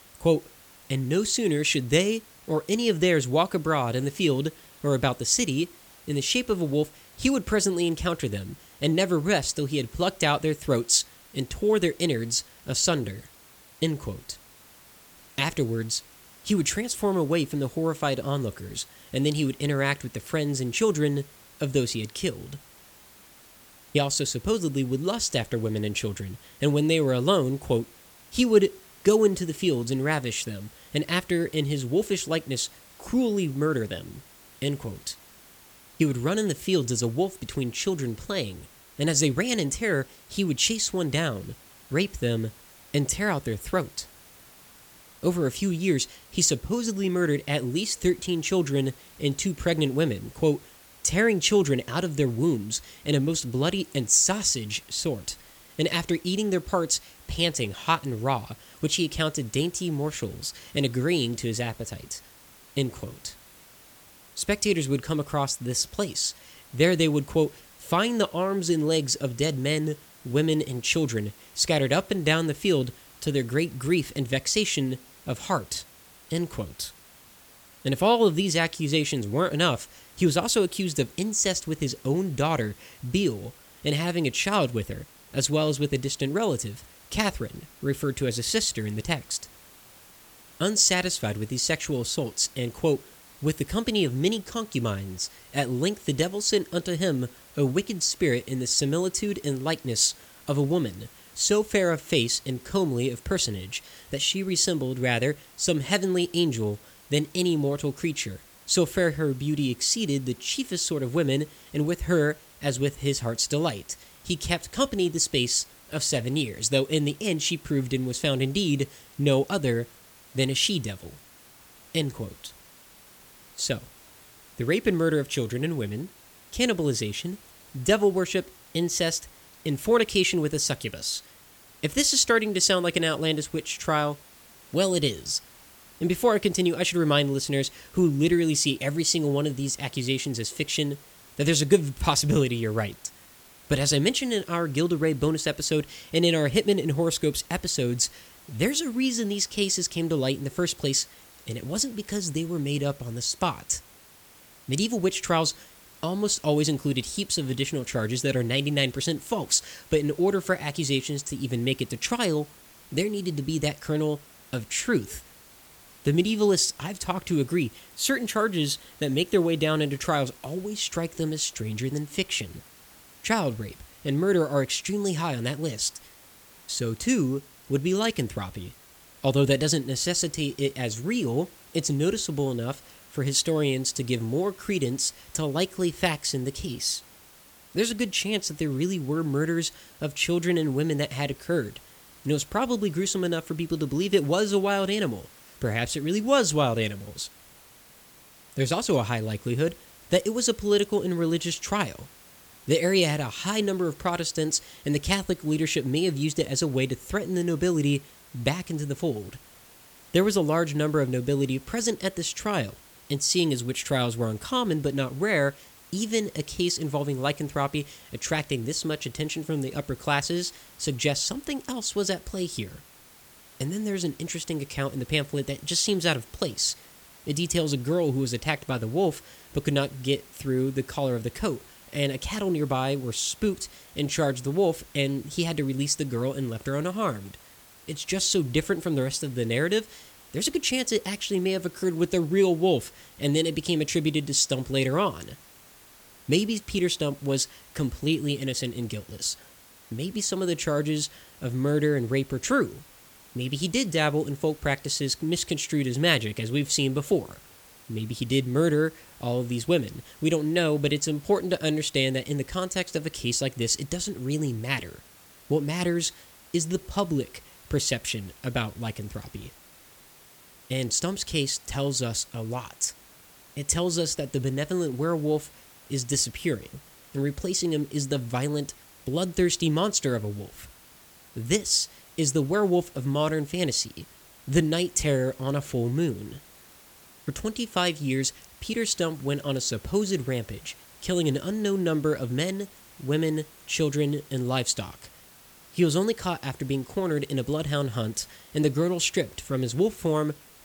Quote, and no sooner should they or any of theirs walk abroad in the field or about the city. In the shape of a wolf, he would presently encounter them, and never rest till he had plucked out their throats and tore their innards asunder. Afterwards, he would transform away from the horrified onlookers, and then he would interact with the friends and children of those he had killed. He also supposedly would lust after women and children, and when they were alone, quote, he would go into the fields and ravish them, and after in his wolfish likeness, cruelly murder them. He would run in the fields as a wolf between children playing, and as they ran in terror, he would chase one down, rape them, and tear out their throat. Over a few years, he supposedly murdered at least thirteen children and two pregnant women, quote, tearing children out of their wombs in a most bloody and sausage sort, and after eating their parts, panting hot and raw, which he accounted dainty morsels and agreeing to his appetite. End quote. Spectators would come across this place. There they would, quote, find the arms and legs of dead men, women, and children scattered up and down the field to their great grief and vexation of heart, End quote. And if all of these accusations weren't enough, he was also accused of incest with his own daughter, Beale, and having a child with her, as well as with a distant relative, Catherine, referred to as a sister in the text. Unsatisfied with these sexual assaults, and, quote, with the company of many concubines, at length the devil sent unto him a wicked spirit in the similitude and likeness of a woman, so fair of face and comely of personage, that she resembled rather some heavenly angel than any mortal creature, so fair her beauty exceeded the chiefest sort of women, and with her, as with his heart's delight, he kept company the space of seven years, though in the end she proved and was found indeed no other than a she devil so the rape and murder of children and women cannibalization devil worship incest and fornication with a succubus if this is starting to sound like an outlandish witch trial well it is and before i continue i should remind listeners who literally see every single one of these accusations as fiction that there's a good possibility you're right but as i mentioned in our gilderay bonus episode and in our hitman and horoscopes episodes there's a reason these cases came to light in the first place and it wasn't because they were made up on the spot medieval witch trials almost always included heaps of additional charges that are 99% false but in order for accusations to even make it to trial there needed to be that kernel of truth the medievalists i've talked to agree certain charges that make their way down into trials always strike them as stranger than fiction child rape and murder are extremely high on that list so too would be lycanthropy Although that doesn't necessitate it as real, it's noticeable enough for historians to give more credence to likely facts in the case. There's a good chance that there really were murders of children and women that had occurred, and it was probably gruesome enough for people to believe it was a wild animal. Perhaps it really was wild animals. There's also a high likelihood that it was a political and religious trial. The area had a high number of Protestants, and the Catholic leadership may have used it as a way to threaten the nobility. Back into the fold. There was a large number of nobility present at this trial, and seeing as which trials were uncommon but not rare, even a case involving lycanthropy attracting this much attention from the upper classes suggests something else was at play here. And then there's an interesting account in the pamphlet that just seems out of place. It details a girl who was attacked by the wolf but could not get through the collar of the coat, and a cattle nearby were spooked and charged the wolf, and he had to release the girl and left her unharmed. It's just so different from the rest of the narrative, there's a good chance it actually may have occurred with a real wolf and then it became attributed to Stump later on. Maybe Peter Stump was completely innocent and guiltless. Maybe some of the charges of murder and rape are true. Maybe he did dabble in folk practices misconstrued as magic, as we've seen before. Maybe he did murder all of these women. We don't know, but it's important to understand that in the context of a case like this, it doesn't really matter. What matters is the public. Perception about lycanthropy. And Stump's case tells us a lot. It tells us that the benevolent werewolf is disappearing, and replacing him is the violent, bloodthirsty monster of a wolf. This is the werewolf of modern fantasy, the night terror on a full moon. For 25 years, Peter Stump went on a supposed rampage, killing an unknown number of men, women, children, and livestock. He was only caught after being cornered in a bloodhound hunt and the girdle stripped from his wolf form,